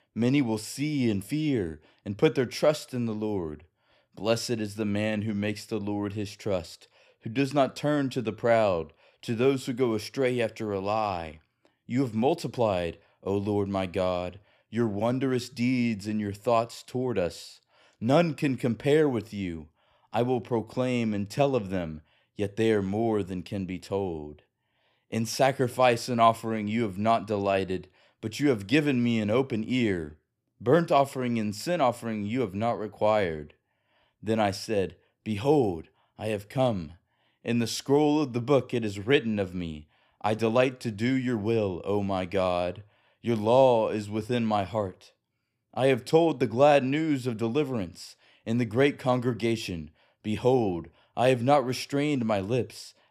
Many will see and fear and put their trust in the Lord. Blessed is the man who makes the Lord his trust, who does not turn to the proud, to those who go astray after a lie. You have multiplied, O Lord my God, your wondrous deeds and your thoughts toward us. None can compare with you. I will proclaim and tell of them, yet they are more than can be told. In sacrifice and offering you have not delighted. But you have given me an open ear. Burnt offering and sin offering you have not required. Then I said, Behold, I have come. In the scroll of the book it is written of me, I delight to do your will, O my God. Your law is within my heart. I have told the glad news of deliverance in the great congregation. Behold, I have not restrained my lips.